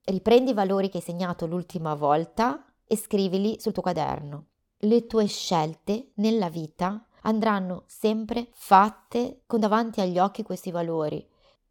Riprendi i valori che hai segnato l'ultima volta e scrivili sul tuo quaderno. Le tue scelte nella vita andranno sempre fatte con davanti agli occhi questi valori